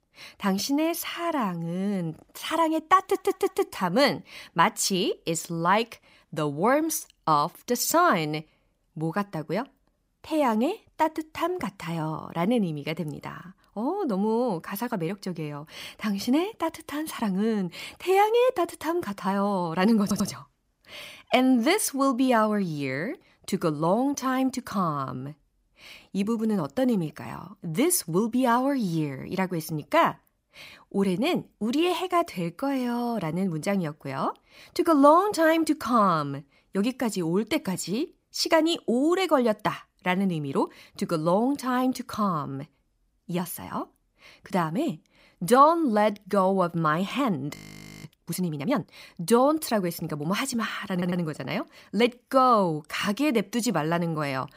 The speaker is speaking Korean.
당신의 사랑은 사랑의 따뜻함은 마치 it's like the warmth of the sun 뭐 같다고요 태양의 따뜻함 같아요 라는 의미가 됩니다 어 너무 가사가 매력적이에요 당신의 따뜻한 사랑은 태양의 따뜻함 같아요 라는 거죠 and this will be our year took a long time to come 이 부분은 어떤 의미일까요 this will be our year이라고 했으니까. 올해는 우리의 해가 될 거예요라는 문장이었고요. Took a long time to come 여기까지 올 때까지 시간이 오래 걸렸다라는 의미로 took a long time to come이었어요. 그 다음에 Don't let go of my hand. 무슨 의미냐면 don't라고 했으니까 뭐뭐 하지 마라는 거잖아요. let go, 가게에 냅두지 말라는 거예요.